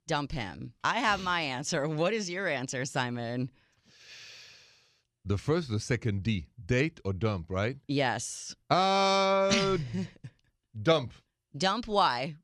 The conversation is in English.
Dump him. I have my answer. What is your answer, Simon? The first, or the second D. Date or dump, right? Yes. Uh Dump. Dump why?